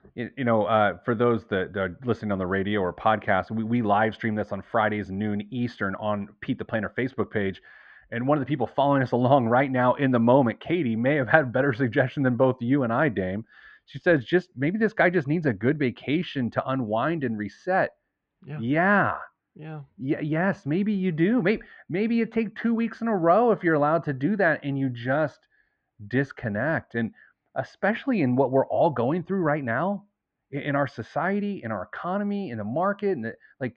you know uh, for those that are listening on the radio or podcast we, we live stream this on friday's noon eastern on pete the planner facebook page and one of the people following us along right now in the moment katie may have had better suggestion than both you and i dame she says just maybe this guy just needs a good vacation to unwind and reset yeah yeah, yeah. yeah yes maybe you do maybe it maybe take two weeks in a row if you're allowed to do that and you just disconnect and Especially in what we're all going through right now, in our society, in our economy, in the market. And it,